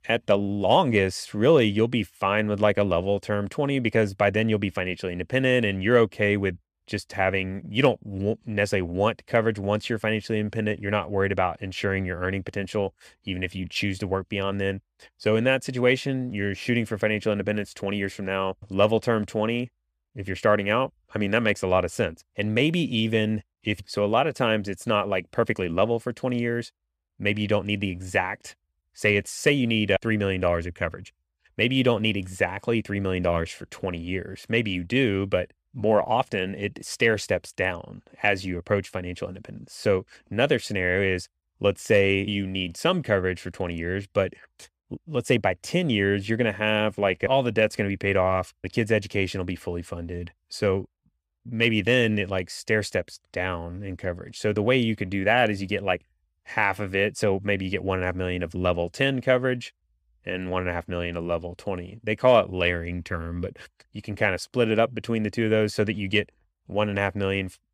at the longest, really, you'll be fine with like a level term twenty because by then you'll be financially independent and you're okay with just having you don't w- necessarily want coverage. Once you're financially independent, you're not worried about ensuring your earning potential, even if you choose to work beyond then. So in that situation, you're shooting for financial independence 20 years from now, level term 20. If you're starting out, I mean, that makes a lot of sense. And maybe even if so a lot of times, it's not like perfectly level for 20 years. Maybe you don't need the exact say it's say you need $3 million of coverage. Maybe you don't need exactly $3 million for 20 years. Maybe you do. But more often, it stair steps down as you approach financial independence. So, another scenario is let's say you need some coverage for 20 years, but let's say by 10 years, you're going to have like all the debt's going to be paid off. The kids' education will be fully funded. So, maybe then it like stair steps down in coverage. So, the way you could do that is you get like half of it. So, maybe you get one and a half million of level 10 coverage. And one and a half million to level 20. They call it layering term, but you can kind of split it up between the two of those so that you get one and a half million,